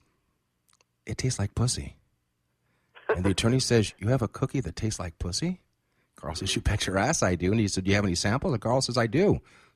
it tastes like pussy and the attorney says you have a cookie that tastes like pussy Carl says, "You bet your ass I do?" And he said, "Do you have any samples?" And Carl says, "I do."